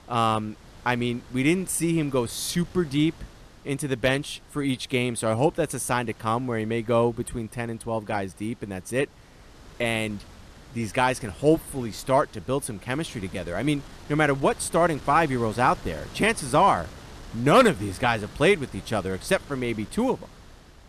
um, i mean we didn't see him go super deep into the bench for each game so i hope that's a sign to come where he may go between 10 and 12 guys deep and that's it and these guys can hopefully start to build some chemistry together. I mean, no matter what starting five year olds out there, chances are none of these guys have played with each other except for maybe two of them.